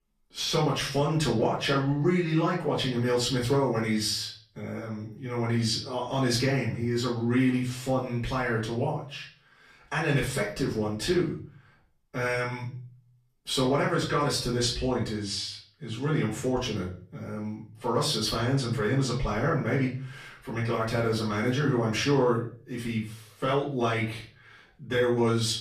so much fun to watch. I really like watching Emil Smith Rowe when he's, um, you know, when he's on his game. He is a really fun player to watch, and an effective one too. Um, so whatever's got us to this point is is really unfortunate um, for us as fans and for him as a player, and maybe for Mikel Arteta as a manager, who I'm sure if he felt like there was,